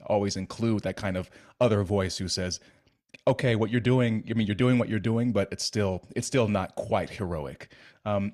always include that kind of other voice who says, "Okay, what you're doing. I mean, you're doing what you're doing, but it's still it's still not quite heroic." Um,